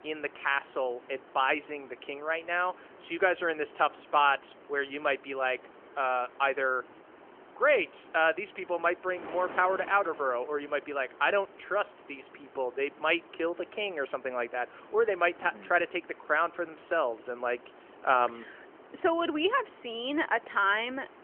in the castle advising the king right now. so you guys are in this tough spot where you might be like, uh, either. Great. Uh, these people might bring more power to Outerboro, or you might be like, I don't trust these people. They might kill the king, or something like that, or they might t- mm-hmm. try to take the crown for themselves. And like, um, so would we have seen a time